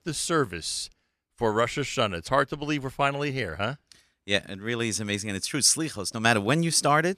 the service for Rosh Hashanah. It's hard to believe we're finally here, huh? Yeah, it really is amazing. And it's true, Slichos, no matter when you start